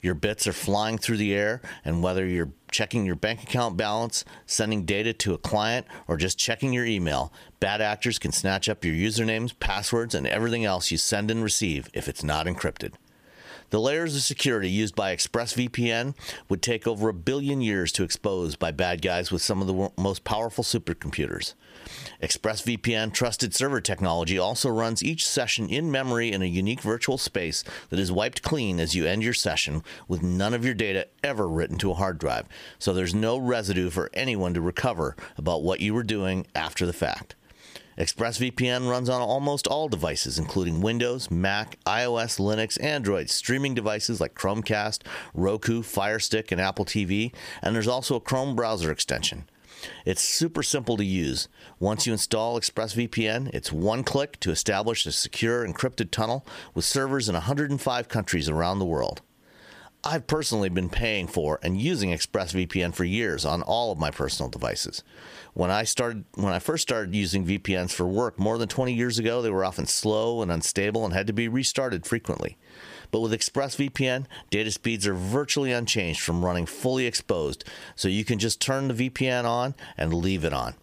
Your bits are flying through the air, and whether you're checking your bank account balance, sending data to a client, or just checking your email, bad actors can snatch up your usernames, passwords, and everything else you send and receive if it's not encrypted. The layers of security used by ExpressVPN would take over a billion years to expose by bad guys with some of the most powerful supercomputers. ExpressVPN Trusted Server technology also runs each session in memory in a unique virtual space that is wiped clean as you end your session, with none of your data ever written to a hard drive, so there's no residue for anyone to recover about what you were doing after the fact. ExpressVPN runs on almost all devices, including Windows, Mac, iOS, Linux, Android, streaming devices like Chromecast, Roku, Firestick, and Apple TV, and there's also a Chrome browser extension. It's super simple to use. Once you install ExpressVPN, it's one click to establish a secure encrypted tunnel with servers in 105 countries around the world. I've personally been paying for and using ExpressVPN for years on all of my personal devices. When I, started, when I first started using VPNs for work more than 20 years ago, they were often slow and unstable and had to be restarted frequently. But with ExpressVPN, data speeds are virtually unchanged from running fully exposed, so you can just turn the VPN on and leave it on.